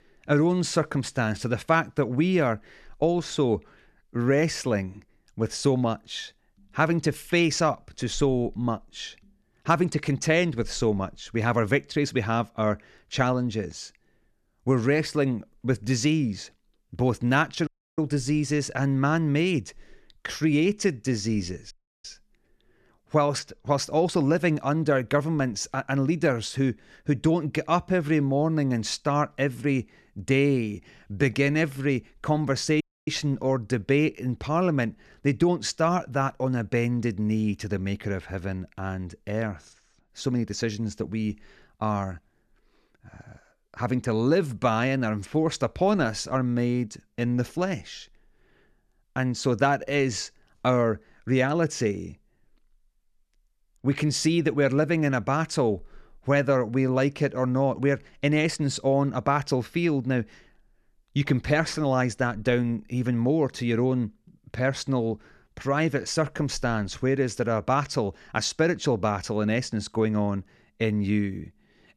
our own circumstance to the fact that we are also wrestling with so much, having to face up to so much, having to contend with so much. We have our victories, we have our challenges. We're wrestling with disease, both natural diseases and man made created diseases. Whilst, whilst also living under governments and leaders who, who don't get up every morning and start every day, begin every conversation or debate in Parliament, they don't start that on a bended knee to the Maker of heaven and earth. So many decisions that we are uh, having to live by and are enforced upon us are made in the flesh. And so that is our reality. We can see that we're living in a battle, whether we like it or not. We're, in essence, on a battlefield. Now, you can personalise that down even more to your own personal, private circumstance. Where is there a battle, a spiritual battle, in essence, going on in you?